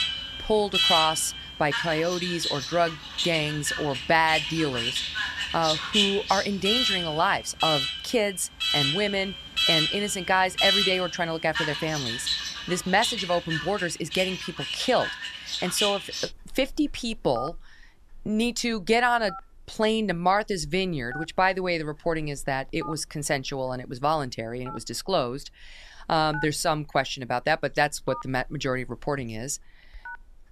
pulled across by coyotes or drug gangs or bad dealers uh, who are endangering the lives of kids and women and innocent guys every day or trying to look after their families. This message of open borders is getting people killed. And so, if 50 people need to get on a Plane to Martha's Vineyard, which, by the way, the reporting is that it was consensual and it was voluntary and it was disclosed. Um, there's some question about that, but that's what the mat- majority of reporting is.